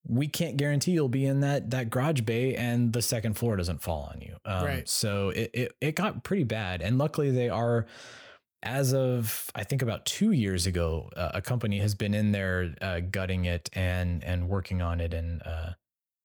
we can't guarantee you'll be in that that garage bay and the second floor doesn't fall on you. Um right. so it, it it got pretty bad and luckily they are as of I think about 2 years ago uh, a company has been in there uh, gutting it and and working on it and uh the,